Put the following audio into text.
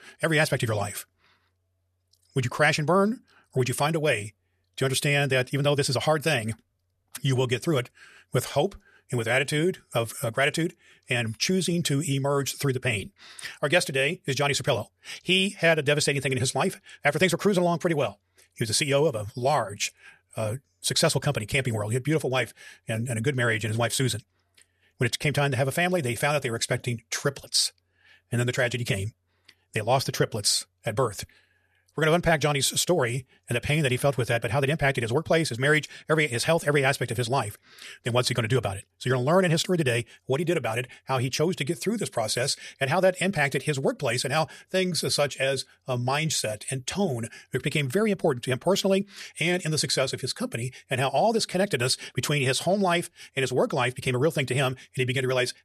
every aspect of your life would you crash and burn or would you find a way to understand that even though this is a hard thing you will get through it with hope and with attitude of uh, gratitude and choosing to emerge through the pain our guest today is johnny sarpello he had a devastating thing in his life after things were cruising along pretty well. He was the CEO of a large, uh, successful company, Camping World. He had a beautiful wife and, and a good marriage, and his wife, Susan. When it came time to have a family, they found out they were expecting triplets. And then the tragedy came they lost the triplets at birth. We're going to unpack Johnny's story. And the pain that he felt with that, but how that impacted his workplace, his marriage, every, his health, every aspect of his life. Then what's he going to do about it? So you're going to learn in his story today what he did about it, how he chose to get through this process and how that impacted his workplace and how things as such as a mindset and tone it became very important to him personally, and in the success of his company, and how all this connectedness between his home life and his work life became a real thing to him, and he began to realize